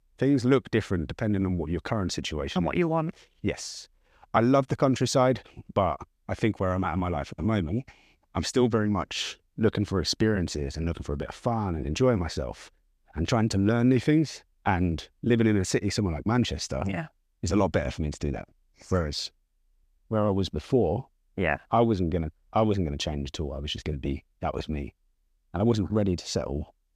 Things look different depending on what your current situation and is. And what you want. Yes. I love the countryside, but I think where I'm at in my life at the moment, I'm still very much looking for experiences and looking for a bit of fun and enjoying myself and trying to learn new things. And living in a city, somewhere like Manchester, yeah, is a lot better for me to do that. Whereas, where I was before, yeah, I wasn't gonna, I wasn't gonna change at all. I was just gonna be that was me, and I wasn't ready to settle